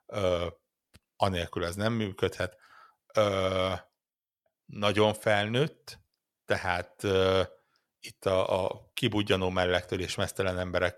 anélkül ez nem működhet, ö, nagyon felnőtt, tehát uh, itt a, a kibudjanó mellektől és mesztelen